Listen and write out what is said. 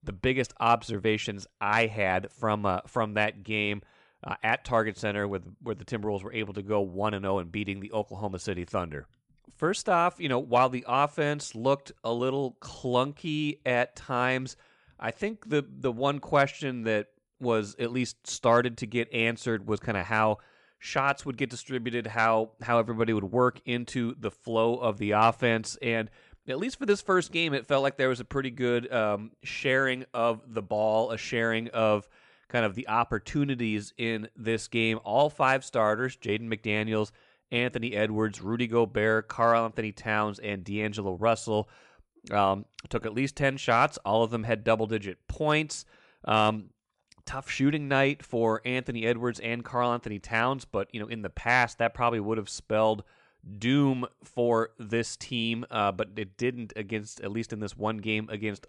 the biggest observations I had from uh, from that game uh, at Target Center, with, where the Timberwolves were able to go one and zero and beating the Oklahoma City Thunder. First off, you know while the offense looked a little clunky at times, I think the the one question that was at least started to get answered was kind of how shots would get distributed, how how everybody would work into the flow of the offense. And at least for this first game, it felt like there was a pretty good um, sharing of the ball, a sharing of kind of the opportunities in this game. All five starters, Jaden McDaniels, Anthony Edwards, Rudy Gobert, Carl Anthony Towns, and D'Angelo Russell, um, took at least ten shots. All of them had double digit points. Um tough shooting night for anthony edwards and carl anthony towns but you know in the past that probably would have spelled doom for this team uh, but it didn't against at least in this one game against